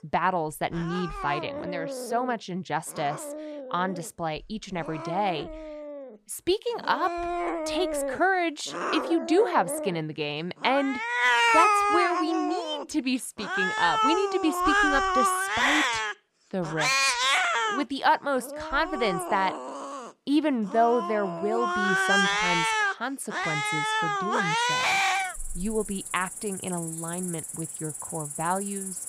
battles that need fighting, when there is so much injustice on display each and every day, speaking up takes courage if you do have skin in the game. And that's where we need to be speaking up. We need to be speaking up despite the risks, with the utmost confidence that even though there will be sometimes consequences for doing so, you will be acting in alignment with your core values,